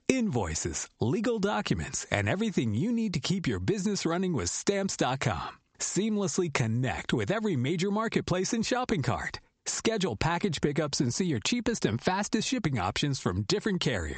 invoices, legal documents, and everything you need to keep your business running with Stamps.com seamlessly connect with every major marketplace and shopping cart. Schedule package pickups and see your cheapest and fastest shipping options from different